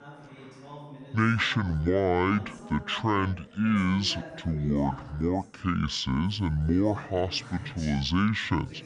Nationwide, the trend is toward more cases and more hospitalizations,